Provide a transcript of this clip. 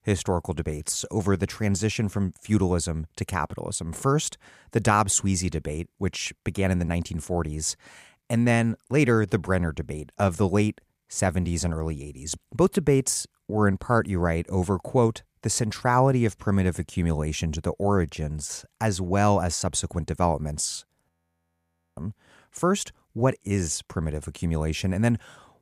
historical debates over the transition from feudalism to capitalism. first, the dobbs-sweezy debate, which began in the 1940s, and then later the brenner debate of the late 70s and early 80s. both debates, were in part you write over quote the centrality of primitive accumulation to the origins as well as subsequent developments capitalism. First, what is primitive accumulation? And then